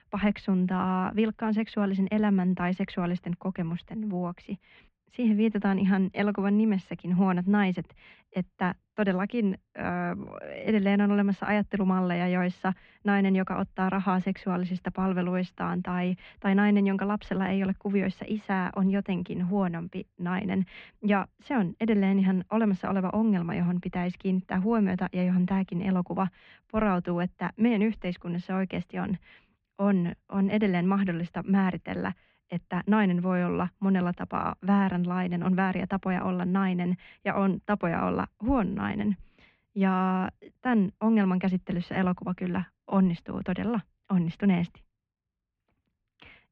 paheksuntaa vilkkaan seksuaalisen elämän tai seksuaalisten kokemusten vuoksi. Siihen viitataan ihan elokuvan nimessäkin huonot naiset, että todellakin ö, edelleen on olemassa ajattelumalleja, joissa nainen, joka ottaa rahaa seksuaalisista palveluistaan, tai, tai nainen, jonka lapsella ei ole kuvioissa isää, on jotenkin huonompi nainen. Ja se on edelleen ihan olemassa oleva ongelma, johon pitäisi kiinnittää huomiota, ja johon tämäkin elokuva porautuu, että meidän yhteiskunnassa oikeasti on. On, on edelleen mahdollista määritellä, että nainen voi olla monella tapaa vääränlainen, on vääriä tapoja olla nainen ja on tapoja olla huononainen. Ja tämän ongelman käsittelyssä elokuva kyllä onnistuu todella onnistuneesti.